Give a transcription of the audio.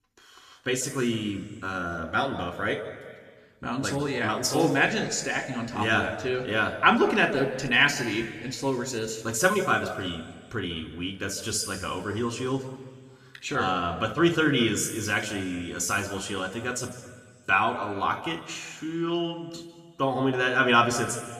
basically uh mountain buff, right? Mountain soul, like, yeah. Mountain soul? Well, imagine it stacking on top yeah. of that too. Yeah. I'm looking at the tenacity and slow resist. Like seventy five is pretty pretty weak. That's just like an overheal shield. Sure. Uh, but three thirty is is actually a sizable shield. I think that's a about a locket shield, don't hold me to that. I mean, obviously, it's